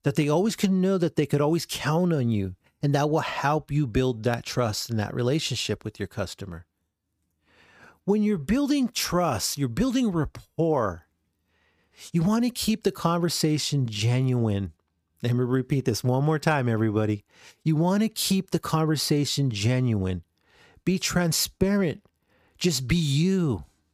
that they always can know that they could always count on you. And that will help you build that trust and that relationship with your customer. When you're building trust, you're building rapport. You wanna keep the conversation genuine. Let me repeat this one more time, everybody. You wanna keep the conversation genuine. Be transparent, just be you.